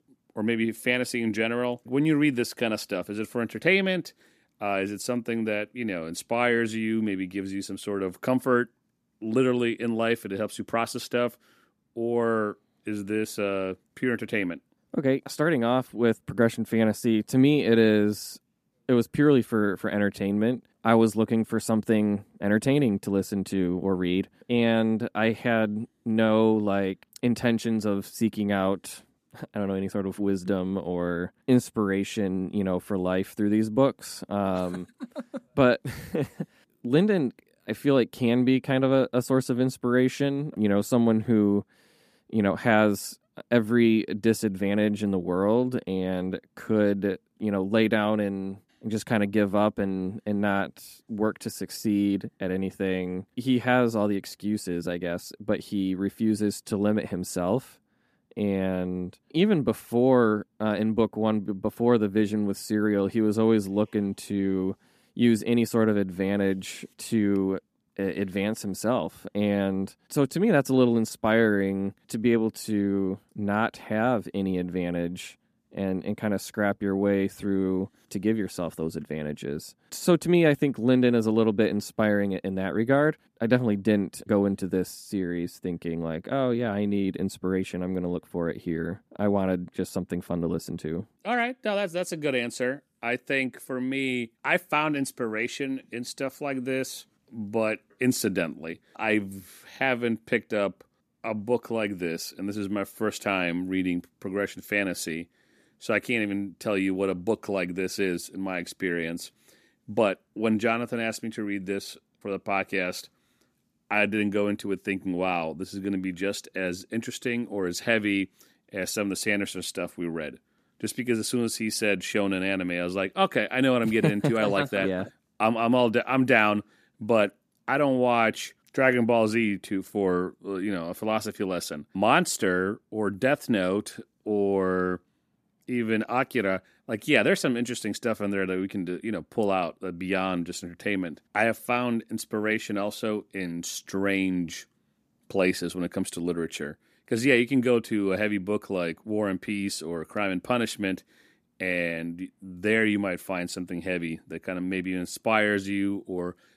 or maybe fantasy in general. When you read this kind of stuff, is it for entertainment? Uh, is it something that you know inspires you? Maybe gives you some sort of comfort, literally in life, and it helps you process stuff, or is this uh, pure entertainment? Okay, starting off with Progression Fantasy. To me, it is. It was purely for for entertainment. I was looking for something entertaining to listen to or read, and I had no like intentions of seeking out. I don't know any sort of wisdom or inspiration, you know, for life through these books. Um, but Lyndon, I feel like can be kind of a, a source of inspiration. You know, someone who you know, has every disadvantage in the world and could, you know, lay down and just kind of give up and and not work to succeed at anything. he has all the excuses, i guess, but he refuses to limit himself. and even before, uh, in book one, before the vision with serial, he was always looking to use any sort of advantage to. Advance himself, and so to me, that's a little inspiring to be able to not have any advantage and and kind of scrap your way through to give yourself those advantages. So to me, I think Lyndon is a little bit inspiring in that regard. I definitely didn't go into this series thinking like, oh yeah, I need inspiration. I'm going to look for it here. I wanted just something fun to listen to. All right, no, that's that's a good answer. I think for me, I found inspiration in stuff like this. But incidentally, I haven't picked up a book like this, and this is my first time reading progression fantasy, so I can't even tell you what a book like this is in my experience. But when Jonathan asked me to read this for the podcast, I didn't go into it thinking, "Wow, this is going to be just as interesting or as heavy as some of the Sanderson stuff we read." Just because, as soon as he said "shown in anime," I was like, "Okay, I know what I'm getting into. I like that. yeah. I'm, I'm all da- I'm down." But I don't watch Dragon Ball Z to, for, you know, a philosophy lesson. Monster or Death Note or even Akira. Like, yeah, there's some interesting stuff in there that we can, you know, pull out beyond just entertainment. I have found inspiration also in strange places when it comes to literature. Because, yeah, you can go to a heavy book like War and Peace or Crime and Punishment. And there you might find something heavy that kind of maybe inspires you or